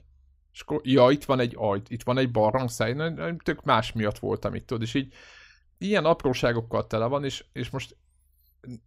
És akkor, ja, itt van egy ajt, itt van egy barangszáj, tök más miatt voltam itt, tudod, és így ilyen apróságokkal tele van, és, és most